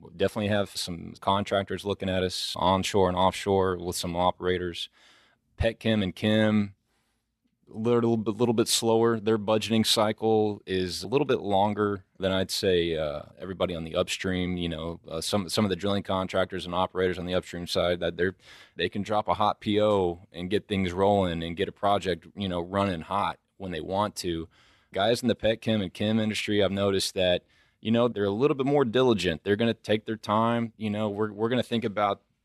We'll definitely have some contractors looking at us onshore and offshore with some operators, Pet Kim and Kim a little, little bit a little bit slower their budgeting cycle is a little bit longer than I'd say uh, everybody on the upstream you know uh, some some of the drilling contractors and operators on the upstream side that they they can drop a hot po and get things rolling and get a project you know running hot when they want to guys in the pet kim and Kim industry I've noticed that you know they're a little bit more diligent they're going to take their time you know we're, we're going to think about